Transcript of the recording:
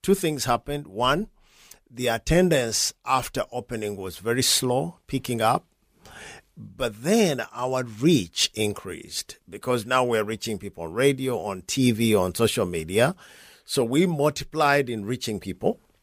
Two things happened. One. The attendance after opening was very slow, picking up, but then our reach increased because now we are reaching people—radio, on radio, on TV, on social media. So we multiplied in reaching people,